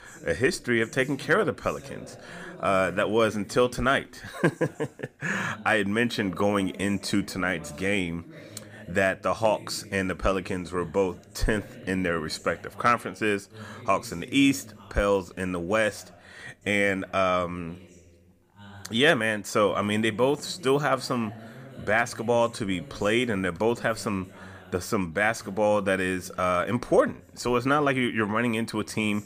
a history of taking care of the pelicans uh, that was until tonight i had mentioned going into tonight's game that the hawks and the pelicans were both 10th in their respective conferences hawks in the east pels in the west and um yeah man so i mean they both still have some Basketball to be played, and they both have some some basketball that is uh, important. So it's not like you're running into a team